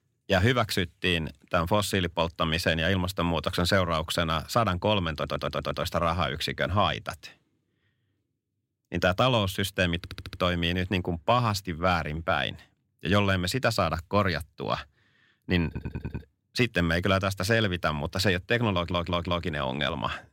Ja hyväksyttiin tämän fossiilipolttamisen ja ilmastonmuutoksen seurauksena 113 rahayksikön haitat. Niin tämä taloussysteemi toimii nyt niin kuin pahasti väärinpäin. Ja jollei me sitä saada korjattua, niin sitten me ei kyllä tästä selvitä, mutta se ei ole teknologinen ongelma.